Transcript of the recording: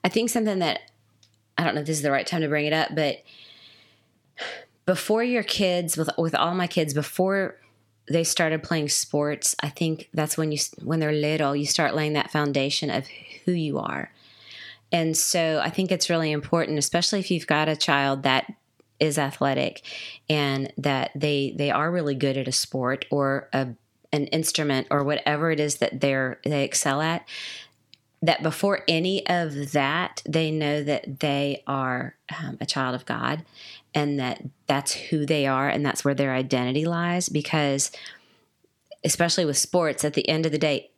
I think, something that. I don't know if this is the right time to bring it up but before your kids with with all my kids before they started playing sports I think that's when you when they're little you start laying that foundation of who you are. And so I think it's really important especially if you've got a child that is athletic and that they they are really good at a sport or a an instrument or whatever it is that they're they excel at. That before any of that, they know that they are um, a child of God, and that that's who they are, and that's where their identity lies. Because, especially with sports, at the end of the day,